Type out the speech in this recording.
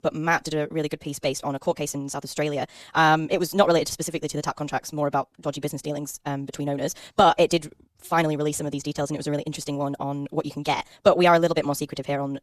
but matt did a really good piece based on a court case in south australia um, it was not related specifically to the tap contracts more about dodgy business dealings um, between owners but it did finally release some of these details and it was a really interesting one on what you can get but we are a little bit more secretive here on